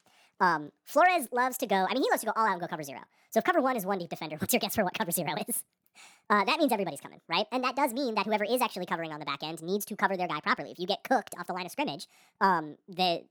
Um, Flores loves to go. I mean, he loves to go all out and go cover zero. So if cover one is one deep defender, what's your guess for what cover zero is? Uh, that means everybody's coming, right? And that does mean that whoever is actually covering on the back end needs to cover their guy properly. If you get cooked off the line of scrimmage, um, the